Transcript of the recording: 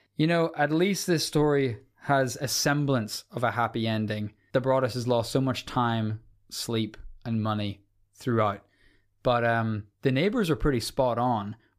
you know at least this story has a semblance of a happy ending The brought has lost so much time, sleep, and money throughout but um, the neighbors are pretty spot on